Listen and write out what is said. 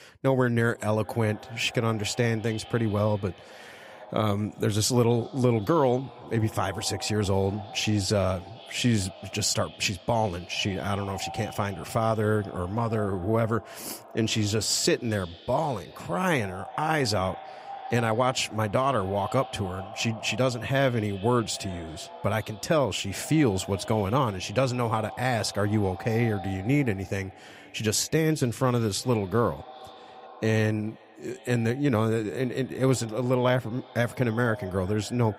nowhere near eloquent she can understand things pretty well but um, there's this little little girl maybe five or six years old she's uh, she's just start she's bawling she I don't know if she can't find her father or mother or whoever and she's just sitting there bawling crying her eyes out and i watch my daughter walk up to her and she, she doesn't have any words to use but i can tell she feels what's going on and she doesn't know how to ask are you okay or do you need anything she just stands in front of this little girl and and the, you know and, and it was a little Af- african american girl there's no